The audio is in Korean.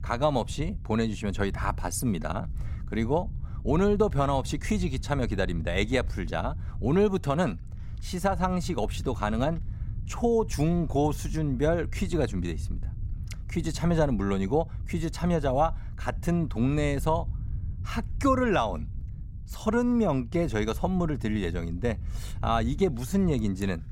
가감없이 보내주시면 저희 다 봤습니다. 그리고 오늘도 변화 없이 퀴즈 기참여 기다립니다. 애기야 풀자. 오늘부터는 시사상식 없이도 가능한 초, 중, 고 수준별 퀴즈가 준비되어 있습니다. 퀴즈 참여자는 물론이고, 퀴즈 참여자와 같은 동네에서 학교를 나온 3 0 명께 저희가 선물을 드릴 예정인데, 아, 이게 무슨 얘기인지는,